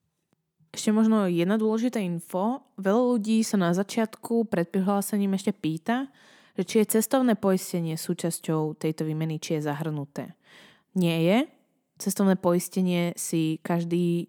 Ešte možno jedna dôležitá info. Veľa ľudí sa na začiatku pred prihlásením ešte pýta, že či je cestovné poistenie súčasťou tejto výmeny, či je zahrnuté. Nie je. Cestovné poistenie si každý